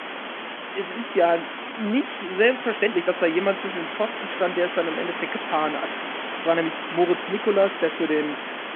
Es ist ja nicht selbstverständlich, dass da jemand zwischen den Pfosten stand, der es dann im Endeffekt getan hat. Es war nämlich Moritz Nikolas, der für den,